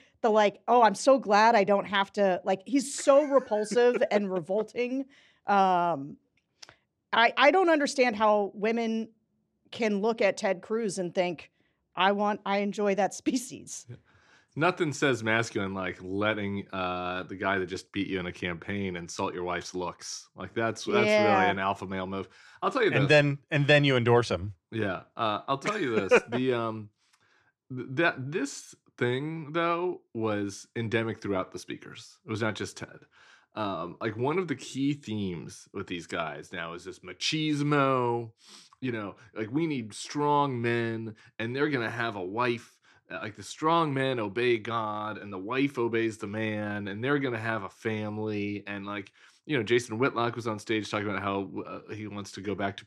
the like oh I'm so glad I don't have to like he's so repulsive and revolting um, I I don't understand how women can look at Ted Cruz and think I want I enjoy that species. Yeah. Nothing says masculine like letting uh, the guy that just beat you in a campaign insult your wife's looks. Like that's yeah. that's really an alpha male move. I'll tell you this. And then and then you endorse him. Yeah, uh, I'll tell you this. the um th- that this thing though was endemic throughout the speakers. It was not just Ted. Um, like one of the key themes with these guys now is this machismo. You know, like we need strong men, and they're gonna have a wife like the strong men obey god and the wife obeys the man and they're going to have a family and like you know jason whitlock was on stage talking about how uh, he wants to go back to